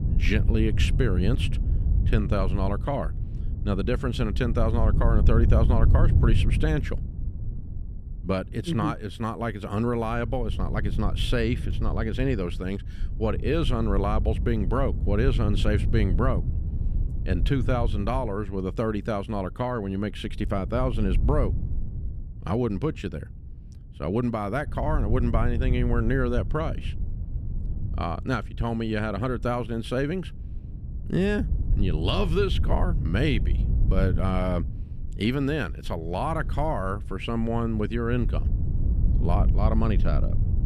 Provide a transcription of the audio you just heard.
gently experienced ten thousand dollar car. Now the difference in a ten thousand dollar car and a thirty thousand dollar car is pretty substantial. But it's mm-hmm. not it's not like it's unreliable, it's not like it's not safe, it's not like it's any of those things. What is unreliable is being broke. What is unsafe is being broke. And two thousand dollars with a thirty thousand dollar car when you make sixty five thousand is broke. I wouldn't put you there. So I wouldn't buy that car, and I wouldn't buy anything anywhere near that price. Uh, now, if you told me you had a hundred thousand in savings, yeah, and you love this car, maybe. But uh, even then, it's a lot of car for someone with your income. A lot, lot of money tied up.